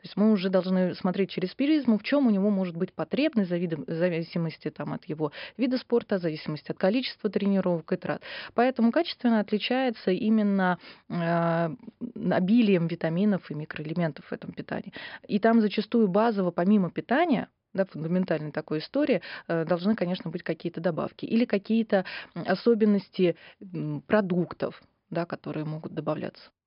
есть мы уже должны смотреть через пиризму, в чем у него может быть потребность, в зависимости там, от его вида спорта, в зависимости от количества тренировок и трат. Поэтому качественно отличается именно обилием витаминов и микроэлементов в этом питании. И там зачастую Базово, помимо питания да, фундаментальной такой истории должны конечно быть какие-то добавки или какие-то особенности продуктов да, которые могут добавляться